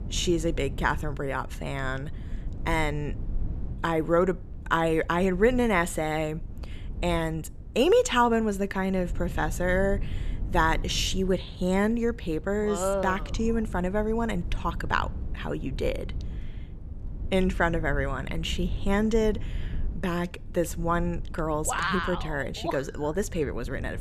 she's a big catherine Briott fan and i wrote a i i had written an essay and amy talbin was the kind of professor that she would hand your papers Whoa. back to you in front of everyone and talk about how you did in front of everyone and she handed back this one girl's wow. paper to her and she goes well this paper was written at a